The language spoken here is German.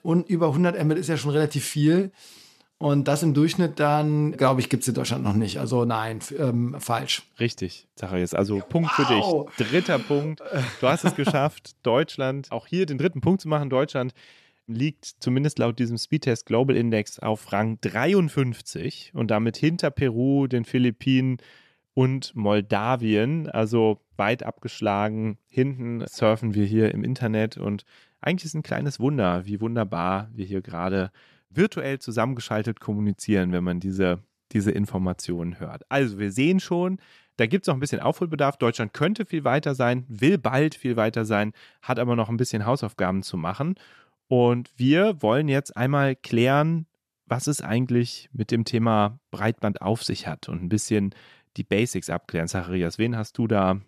un, über 100 MBit ist ja schon relativ viel. Und das im Durchschnitt dann, glaube ich, gibt es in Deutschland noch nicht. Also nein, f- ähm, falsch. Richtig. Sache jetzt. Also Punkt wow. für dich. Dritter Punkt. Du hast es geschafft, Deutschland, auch hier den dritten Punkt zu machen, Deutschland. Liegt zumindest laut diesem Speedtest Global Index auf Rang 53 und damit hinter Peru, den Philippinen und Moldawien, also weit abgeschlagen hinten surfen wir hier im Internet und eigentlich ist ein kleines Wunder, wie wunderbar wir hier gerade virtuell zusammengeschaltet kommunizieren, wenn man diese, diese Informationen hört. Also wir sehen schon, da gibt es noch ein bisschen Aufholbedarf, Deutschland könnte viel weiter sein, will bald viel weiter sein, hat aber noch ein bisschen Hausaufgaben zu machen. Und wir wollen jetzt einmal klären, was es eigentlich mit dem Thema Breitband auf sich hat und ein bisschen die Basics abklären. Sacharias, wen hast du da